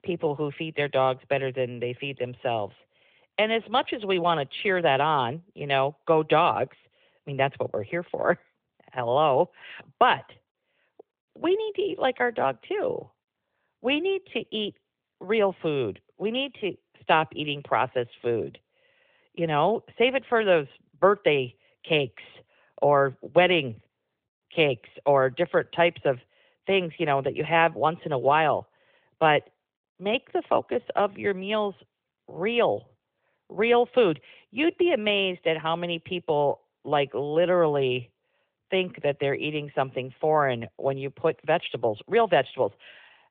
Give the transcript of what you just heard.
people who feed their dogs better than they feed themselves. And as much as we want to cheer that on, you know, go dogs, I mean, that's what we're here for. Hello. But we need to eat like our dog too. We need to eat. Real food. We need to stop eating processed food. You know, save it for those birthday cakes or wedding cakes or different types of things, you know, that you have once in a while. But make the focus of your meals real, real food. You'd be amazed at how many people, like, literally think that they're eating something foreign when you put vegetables, real vegetables.